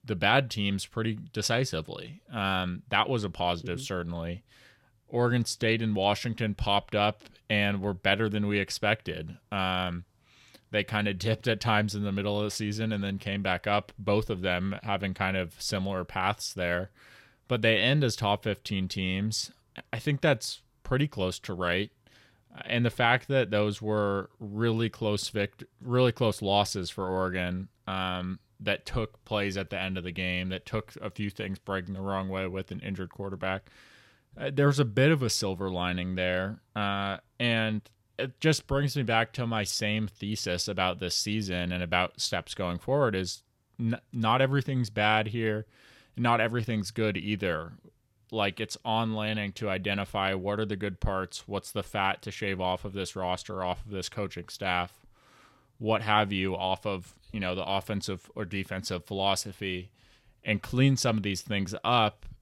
the bad teams pretty decisively. um That was a positive, mm-hmm. certainly. Oregon State and Washington popped up and were better than we expected. um They kind of dipped at times in the middle of the season and then came back up. Both of them having kind of similar paths there, but they end as top fifteen teams. I think that's. Pretty close to right, and the fact that those were really close, vict- really close losses for Oregon um, that took plays at the end of the game that took a few things breaking the wrong way with an injured quarterback. Uh, There's a bit of a silver lining there, uh, and it just brings me back to my same thesis about this season and about steps going forward. Is n- not everything's bad here, not everything's good either. Like it's on landing to identify what are the good parts, what's the fat to shave off of this roster, off of this coaching staff, what have you, off of you know the offensive or defensive philosophy, and clean some of these things up